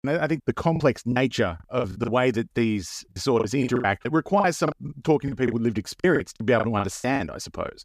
i think the complex nature of the way that these disorders interact it requires some talking to people with lived experience to be able to understand i suppose